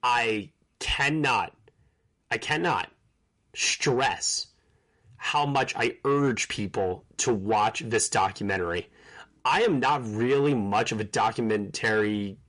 I cannot i cannot stress how much i urge people to watch this documentary i am not really much of a documentary